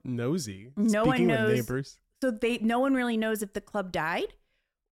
nosy. No speaking one knows- with neighbors? So they, no one really knows if the club died